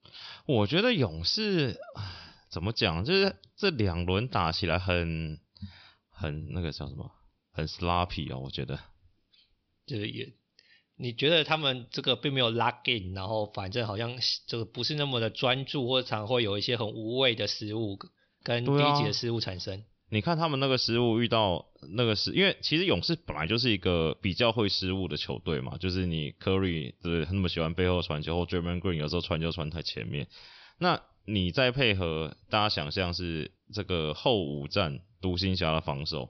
我觉得勇士，怎么讲？就是这两轮打起来很、很那个叫什么？很 sloppy 哦，我觉得，就是也，你觉得他们这个并没有 lock in，然后反正好像这个不是那么的专注，或者常会有一些很无谓的失误跟低级的失误产生。你看他们那个失误，遇到那个是，因为其实勇士本来就是一个比较会失误的球队嘛。就是你科瑞对那么喜欢背后传球，或 Jame Green 有时候传球传太前面，那你再配合，大家想象是这个后五站独行侠的防守